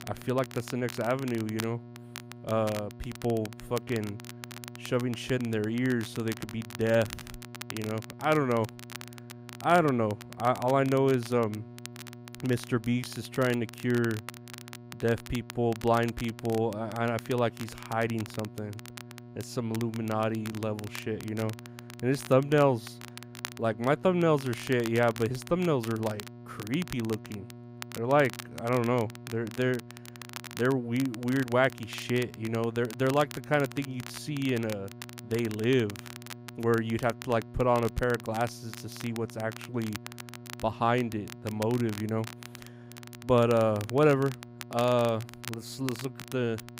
i feel like that's the next avenue you know uh people fucking Shoving shit in their ears so they could be deaf, you know. I don't know. I don't know. I, all I know is, um, Mr. Beast is trying to cure deaf people, blind people. And I feel like he's hiding something. It's some Illuminati level shit, you know. And his thumbnails, like my thumbnails are shit, yeah. But his thumbnails are like creepy looking. They're like I don't know. They're they're. They're we- weird, wacky shit, you know? They're, they're like the kind of thing you'd see in a... They Live. Where you'd have to, like, put on a pair of glasses to see what's actually behind it. The motive, you know? But, uh, whatever. Uh, let's, let's look at the